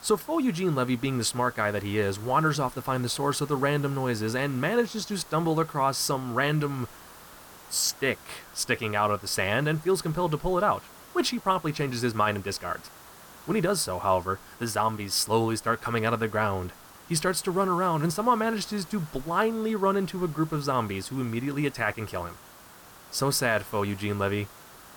So, faux Eugene Levy, being the smart guy that he is, wanders off to find the source of the random noises and manages to stumble across some random stick sticking out of the sand and feels compelled to pull it out which he promptly changes his mind and discards when he does so however the zombies slowly start coming out of the ground he starts to run around and somehow manages to blindly run into a group of zombies who immediately attack and kill him. so sad for eugene levy